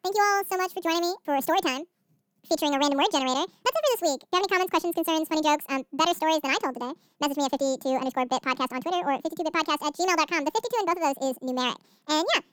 thank you all so much for joining me for story time featuring a random word generator. That's it for this week. If you have any comments, questions, concerns, funny jokes, um, better stories than I told today. Message me at 52 underscore bit podcast on Twitter or 52 bit at gmail.com. The 52 in both of those is numeric. And yeah,